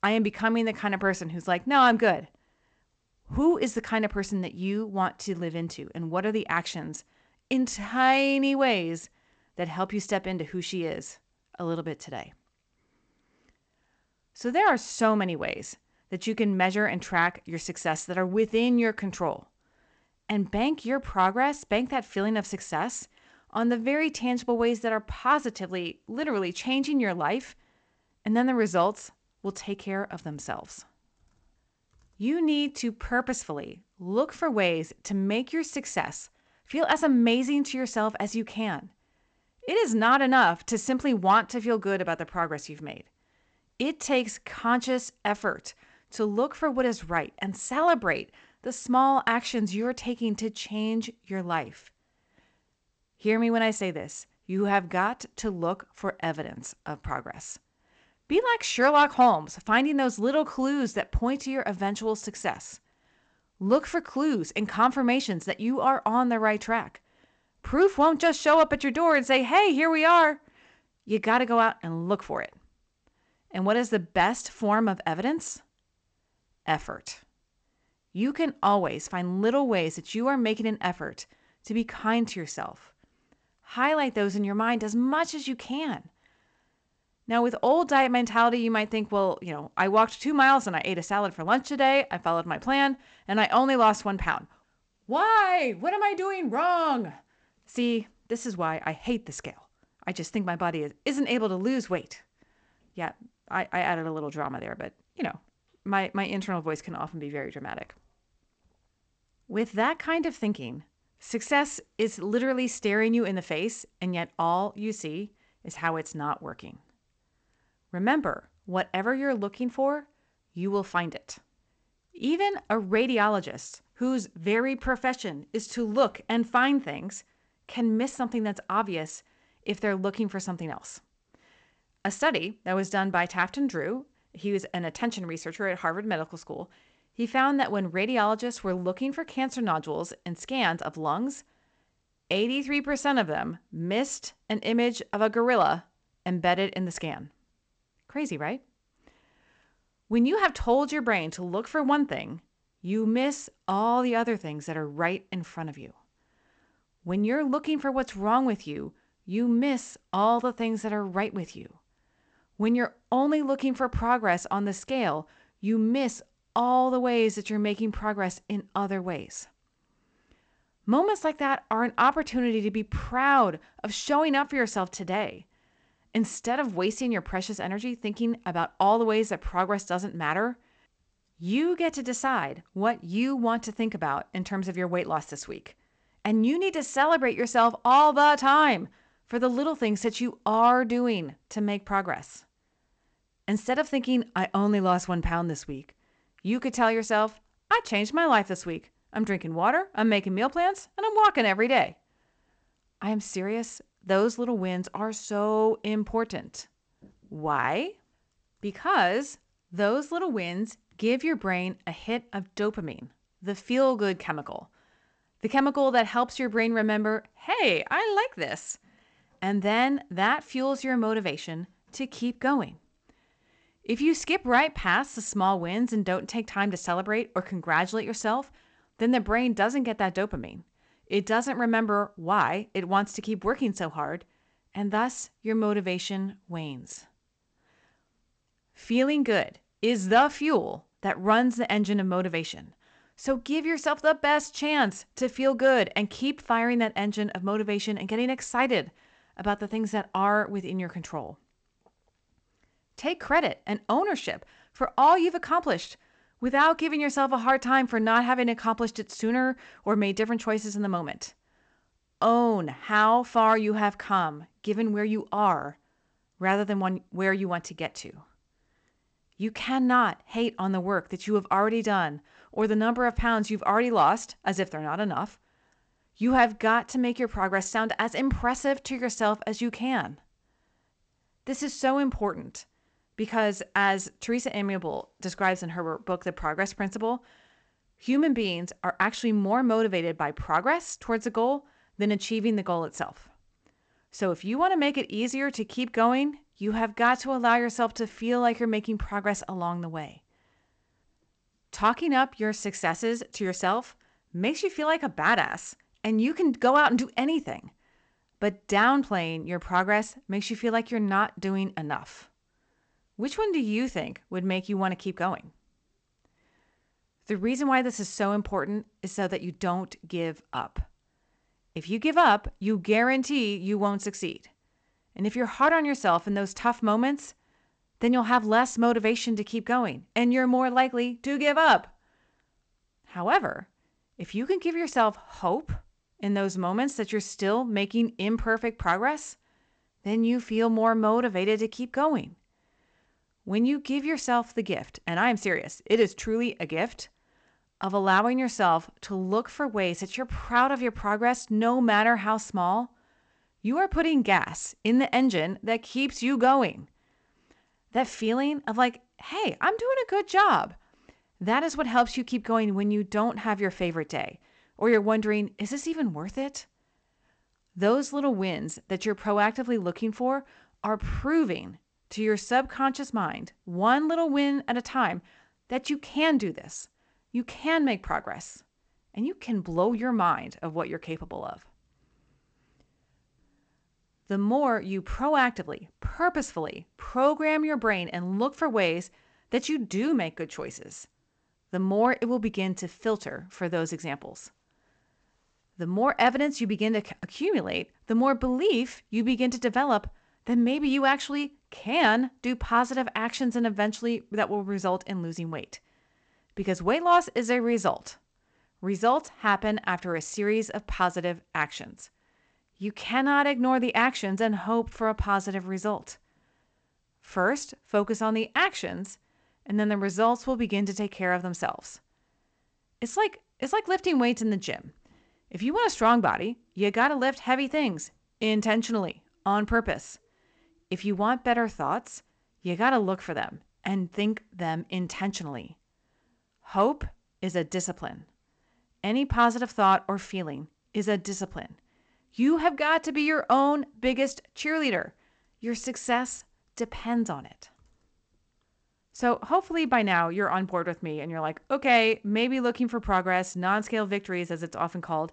I am becoming the kind of person who's like, no, I'm good. Who is the kind of person that you want to live into? And what are the actions in tiny ways that help you step into who she is a little bit today? So, there are so many ways that you can measure and track your success that are within your control. And bank your progress, bank that feeling of success on the very tangible ways that are positively, literally changing your life, and then the results will take care of themselves. You need to purposefully look for ways to make your success feel as amazing to yourself as you can. It is not enough to simply want to feel good about the progress you've made, it takes conscious effort to look for what is right and celebrate. The small actions you are taking to change your life. Hear me when I say this. You have got to look for evidence of progress. Be like Sherlock Holmes, finding those little clues that point to your eventual success. Look for clues and confirmations that you are on the right track. Proof won't just show up at your door and say, hey, here we are. You got to go out and look for it. And what is the best form of evidence? Effort. You can always find little ways that you are making an effort to be kind to yourself. Highlight those in your mind as much as you can. Now, with old diet mentality, you might think, well, you know, I walked two miles and I ate a salad for lunch today. I followed my plan and I only lost one pound. Why? What am I doing wrong? See, this is why I hate the scale. I just think my body isn't able to lose weight. Yeah, I, I added a little drama there, but you know. My, my internal voice can often be very dramatic. With that kind of thinking, success is literally staring you in the face, and yet all you see is how it's not working. Remember, whatever you're looking for, you will find it. Even a radiologist whose very profession is to look and find things can miss something that's obvious if they're looking for something else. A study that was done by Taft and Drew. He was an attention researcher at Harvard Medical School. He found that when radiologists were looking for cancer nodules and scans of lungs, 83% of them missed an image of a gorilla embedded in the scan. Crazy, right? When you have told your brain to look for one thing, you miss all the other things that are right in front of you. When you're looking for what's wrong with you, you miss all the things that are right with you. When you're only looking for progress on the scale, you miss all the ways that you're making progress in other ways. Moments like that are an opportunity to be proud of showing up for yourself today. Instead of wasting your precious energy thinking about all the ways that progress doesn't matter, you get to decide what you want to think about in terms of your weight loss this week. And you need to celebrate yourself all the time for the little things that you are doing to make progress. Instead of thinking, I only lost one pound this week, you could tell yourself, I changed my life this week. I'm drinking water, I'm making meal plans, and I'm walking every day. I am serious. Those little wins are so important. Why? Because those little wins give your brain a hit of dopamine, the feel good chemical, the chemical that helps your brain remember, hey, I like this. And then that fuels your motivation to keep going. If you skip right past the small wins and don't take time to celebrate or congratulate yourself, then the brain doesn't get that dopamine. It doesn't remember why it wants to keep working so hard, and thus your motivation wanes. Feeling good is the fuel that runs the engine of motivation. So give yourself the best chance to feel good and keep firing that engine of motivation and getting excited about the things that are within your control. Take credit and ownership for all you've accomplished without giving yourself a hard time for not having accomplished it sooner or made different choices in the moment. Own how far you have come given where you are rather than one where you want to get to. You cannot hate on the work that you have already done or the number of pounds you've already lost as if they're not enough. You have got to make your progress sound as impressive to yourself as you can. This is so important. Because, as Teresa Amiable describes in her book, The Progress Principle, human beings are actually more motivated by progress towards a goal than achieving the goal itself. So, if you want to make it easier to keep going, you have got to allow yourself to feel like you're making progress along the way. Talking up your successes to yourself makes you feel like a badass and you can go out and do anything, but downplaying your progress makes you feel like you're not doing enough. Which one do you think would make you want to keep going? The reason why this is so important is so that you don't give up. If you give up, you guarantee you won't succeed. And if you're hard on yourself in those tough moments, then you'll have less motivation to keep going and you're more likely to give up. However, if you can give yourself hope in those moments that you're still making imperfect progress, then you feel more motivated to keep going. When you give yourself the gift, and I am serious, it is truly a gift, of allowing yourself to look for ways that you're proud of your progress, no matter how small, you are putting gas in the engine that keeps you going. That feeling of like, hey, I'm doing a good job, that is what helps you keep going when you don't have your favorite day or you're wondering, is this even worth it? Those little wins that you're proactively looking for are proving. To your subconscious mind, one little win at a time, that you can do this, you can make progress, and you can blow your mind of what you're capable of. The more you proactively, purposefully program your brain and look for ways that you do make good choices, the more it will begin to filter for those examples. The more evidence you begin to accumulate, the more belief you begin to develop. Then maybe you actually can do positive actions and eventually that will result in losing weight. Because weight loss is a result. Results happen after a series of positive actions. You cannot ignore the actions and hope for a positive result. First, focus on the actions and then the results will begin to take care of themselves. It's like, it's like lifting weights in the gym. If you want a strong body, you gotta lift heavy things intentionally, on purpose. If you want better thoughts, you got to look for them and think them intentionally. Hope is a discipline. Any positive thought or feeling is a discipline. You have got to be your own biggest cheerleader. Your success depends on it. So, hopefully by now you're on board with me and you're like, "Okay, maybe looking for progress, non-scale victories as it's often called,